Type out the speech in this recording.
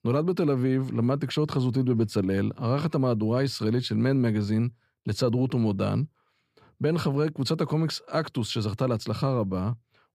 נולד בתל אביב, למד תקשורת חזותית בבצלאל, ערך את המהדורה הישראלית של מנד מגזין לצד רות ומודן. בין חברי קבוצת הקומיקס אקטוס, שזכתה להצלחה רבה,